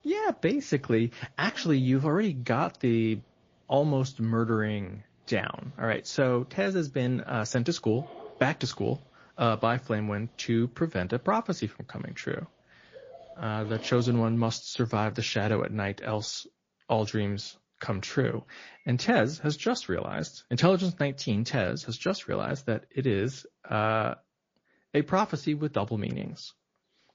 Yeah, basically. Actually, you've already got the almost murdering down. All right, so Tez has been uh, sent to school, back to school, uh, by Flamewind to prevent a prophecy from coming true. Uh, the Chosen One must survive the shadow at night, else all dreams. Come true. And Tez has just realized, Intelligence 19, Tez has just realized that it is uh, a prophecy with double meanings.